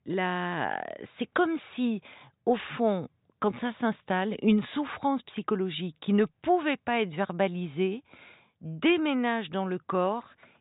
la... c'est comme si, au fond, quand ça s'installe, une souffrance psychologique qui ne pouvait pas être verbalisée déménage dans le corps,